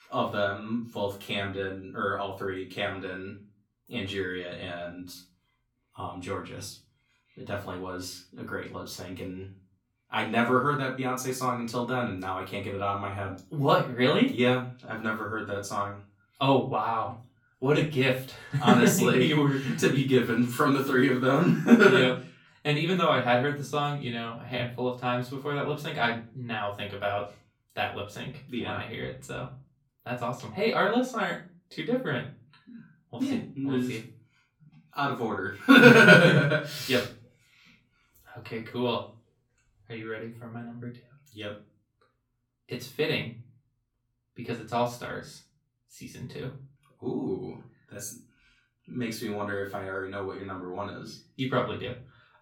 of them, both Camden or all three Camden, Angeria, and Um Georges. It definitely was a great lip sync and. I never heard that Beyonce song until then, and now I can't get it out of my head. What, really? Yeah, I've never heard that song. Oh wow, what a gift! Honestly, you were to be given from the three of them. yep. And even though I had heard the song, you know, a handful of times before that lip sync, I now think about that lip sync yeah. when I hear it. So that's awesome. Hey, our lists aren't too different. We'll yeah, see. We'll see. Out of order. yep. Okay. Cool. Are you ready for my number 2? Yep. It's fitting because it's All-Stars season 2. Ooh, that makes me wonder if I already know what your number 1 is. You probably do.